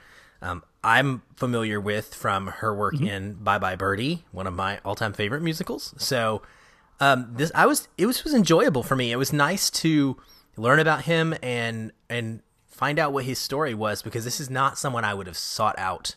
I'm familiar with from her work mm-hmm. in Bye Bye Birdie, one of my all time favorite musicals. So um, this I was it was was enjoyable for me. It was nice to learn about him and and find out what his story was because this is not someone I would have sought out